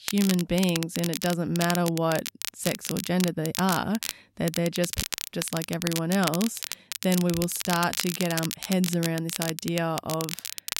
human beings, and it doesn't matter what sex or gender they are, that they're just people just like everyone else, then we will start to get our heads around this idea of